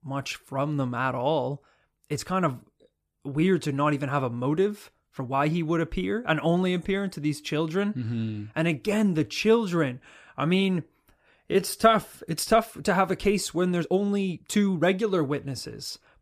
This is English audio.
much from them at all. It's kind of weird to not even have a motive for why he would appear and only appear to these children. Mm-hmm. And again, the children. I mean, it's tough. It's tough to have a case when there's only two regular witnesses,